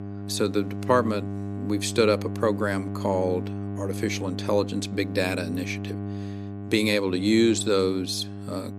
so the department we've stood up a program called Artificial intelligence big data initiative. Being able to use those uh,